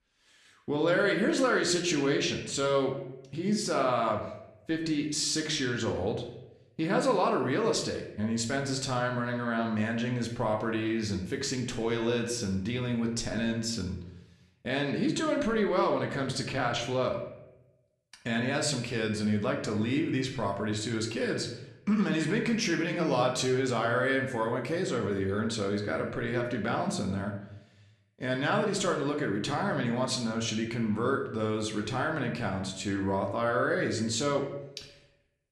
Well, Larry, here's Larry's situation. So he's uh, fifty six years old. He has a lot of real estate, and he spends his time running around managing his properties and fixing toilets and dealing with tenants and and he's doing pretty well when it comes to cash flow. And he has some kids, and he'd like to leave these properties to his kids. and he's been contributing a lot to his IRA and 401ks over the year. And so he's got a pretty hefty balance in there. And now that he's starting to look at retirement, he wants to know should he convert those retirement accounts to Roth IRAs? And so